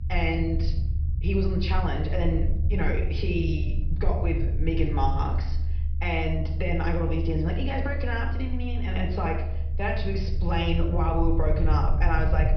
And he was on the challenge, and then you know, he got with Megan Marks. And then I got all these DMs, and like, you guys broken up, and it's like they had to explain why we were broken up. And I was like,